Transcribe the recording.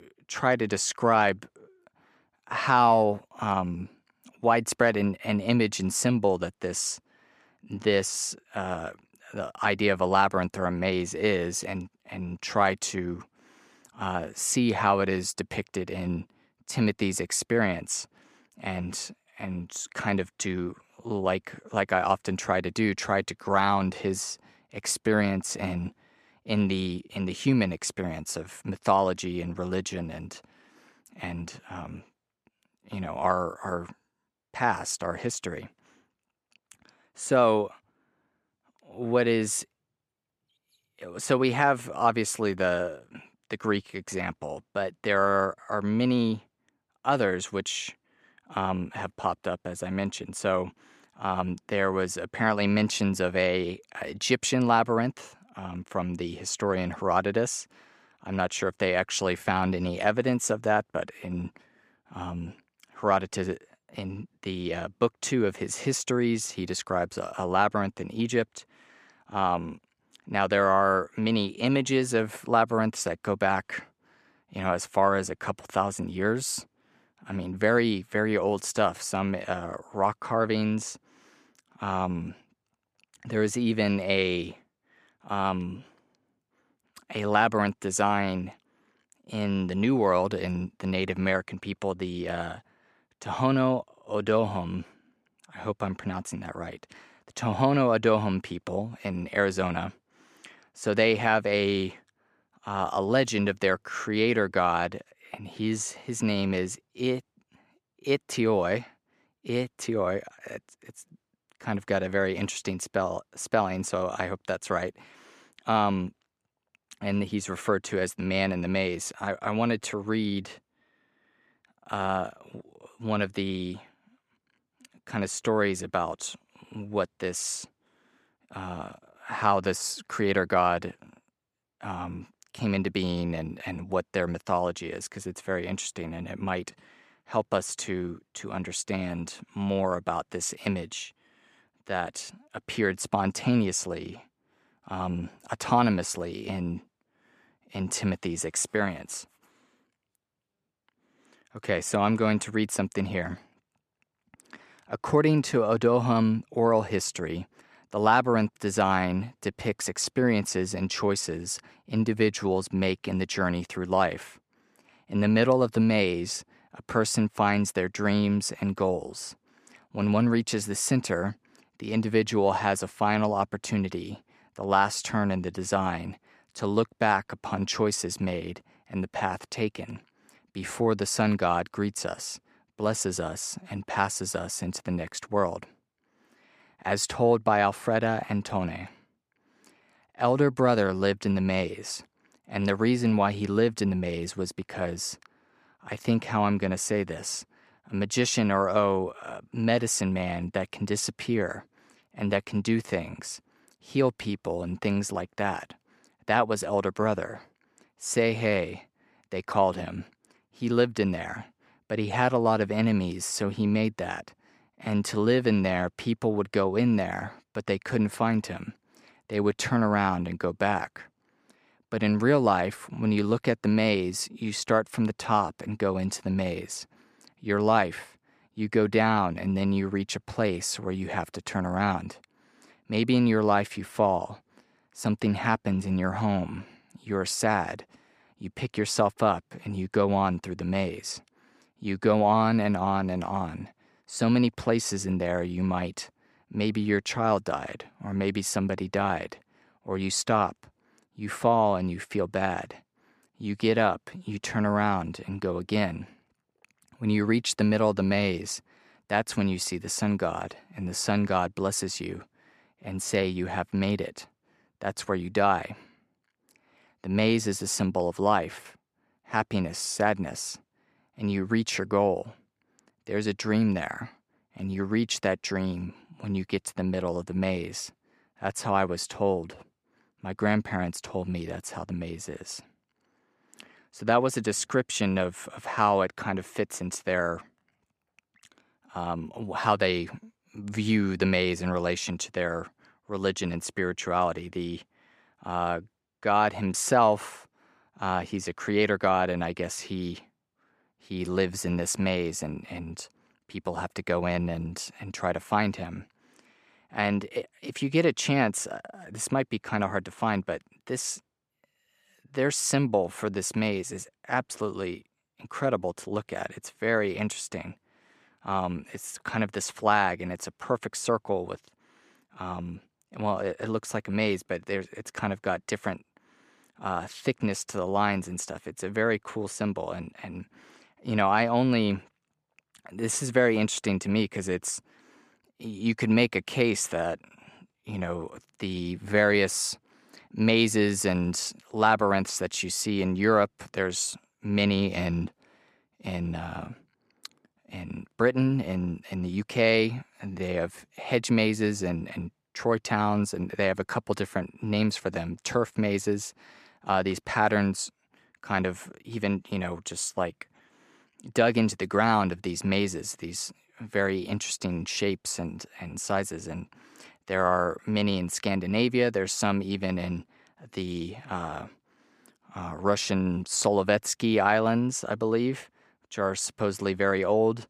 try to describe how um, widespread an image and symbol that this this uh, the idea of a labyrinth or a maze is, and and try to uh, see how it is depicted in Timothy's experience, and and kind of do like like I often try to do, try to ground his experience in in the in the human experience of mythology and religion and and um, you know our our past, our history. So what is so we have obviously the. The Greek example, but there are, are many others which um, have popped up, as I mentioned. So um, there was apparently mentions of a, a Egyptian labyrinth um, from the historian Herodotus. I'm not sure if they actually found any evidence of that, but in um, Herodotus, in the uh, book two of his histories, he describes a, a labyrinth in Egypt. Um, now, there are many images of labyrinths that go back, you know, as far as a couple thousand years. I mean, very, very old stuff. Some uh, rock carvings. Um, there is even a, um, a labyrinth design in the New World in the Native American people. The uh, Tohono O'odham, I hope I'm pronouncing that right. The Tohono O'odham people in Arizona. So they have a uh, a legend of their creator god, and his his name is It Itioy. Itio. It, it's kind of got a very interesting spell spelling. So I hope that's right. Um, and he's referred to as the man in the maze. I, I wanted to read uh, one of the kind of stories about what this. Uh, how this creator god um, came into being and, and what their mythology is, because it's very interesting and it might help us to, to understand more about this image that appeared spontaneously, um, autonomously in, in Timothy's experience. Okay, so I'm going to read something here. According to Odoham Oral History, the labyrinth design depicts experiences and choices individuals make in the journey through life. In the middle of the maze, a person finds their dreams and goals. When one reaches the center, the individual has a final opportunity, the last turn in the design, to look back upon choices made and the path taken, before the sun god greets us, blesses us, and passes us into the next world. As told by Alfreda Antone. Elder Brother lived in the maze, and the reason why he lived in the maze was because, I think how I'm going to say this, a magician or, oh, a medicine man that can disappear and that can do things, heal people and things like that. That was Elder Brother. Say hey, they called him. He lived in there, but he had a lot of enemies, so he made that. And to live in there, people would go in there, but they couldn't find him. They would turn around and go back. But in real life, when you look at the maze, you start from the top and go into the maze. Your life, you go down and then you reach a place where you have to turn around. Maybe in your life you fall. Something happens in your home. You are sad. You pick yourself up and you go on through the maze. You go on and on and on so many places in there you might maybe your child died or maybe somebody died or you stop you fall and you feel bad you get up you turn around and go again when you reach the middle of the maze that's when you see the sun god and the sun god blesses you and say you have made it that's where you die the maze is a symbol of life happiness sadness and you reach your goal there's a dream there, and you reach that dream when you get to the middle of the maze. That's how I was told. My grandparents told me that's how the maze is. So, that was a description of, of how it kind of fits into their um, how they view the maze in relation to their religion and spirituality. The uh, God Himself, uh, He's a creator God, and I guess He he lives in this maze, and, and people have to go in and, and try to find him. And if you get a chance, uh, this might be kind of hard to find, but this their symbol for this maze is absolutely incredible to look at. It's very interesting. Um, it's kind of this flag, and it's a perfect circle with. Um, well, it, it looks like a maze, but there's, it's kind of got different uh, thickness to the lines and stuff. It's a very cool symbol, and and. You know, I only. This is very interesting to me because it's. You could make a case that, you know, the various mazes and labyrinths that you see in Europe, there's many in in uh, in Britain in in the UK, and they have hedge mazes and and Troy towns, and they have a couple different names for them: turf mazes. Uh, these patterns, kind of, even you know, just like. Dug into the ground of these mazes, these very interesting shapes and and sizes. And there are many in Scandinavia. There's some even in the uh, uh, Russian Solovetsky islands, I believe, which are supposedly very old.